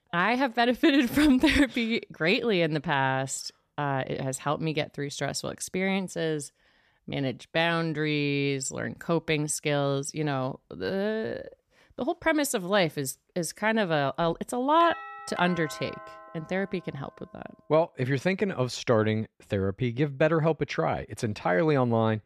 i have benefited from therapy greatly in the past uh, it has helped me get through stressful experiences manage boundaries learn coping skills you know the, the whole premise of life is, is kind of a, a it's a lot to undertake and therapy can help with that well if you're thinking of starting therapy give betterhelp a try it's entirely online